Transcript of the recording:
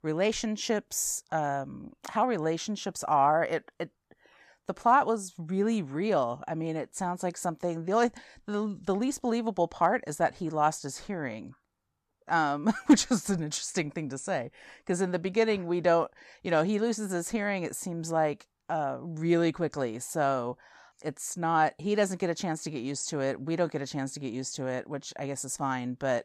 relationships, um, how relationships are. It, it, the plot was really real. I mean, it sounds like something. The only, the the least believable part is that he lost his hearing, um, which is an interesting thing to say because in the beginning we don't, you know, he loses his hearing. It seems like. Uh, really quickly. So it's not, he doesn't get a chance to get used to it. We don't get a chance to get used to it, which I guess is fine, but